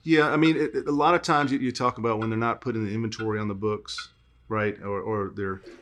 yeah, I mean, it, it, a lot of times you, you talk about when they're not putting the inventory on the books, right? Or, or their